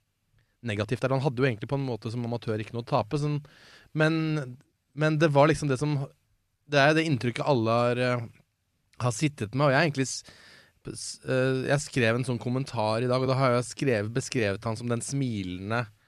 negativt der. Han hadde jo egentlig på en måte som amatør ikke noe å tape. Sånn, men, men det var liksom det som Det er jo det inntrykket alle har har sittet med, og Jeg er egentlig jeg skrev en sånn kommentar i dag og da har jeg skrev, beskrevet han som den smilende,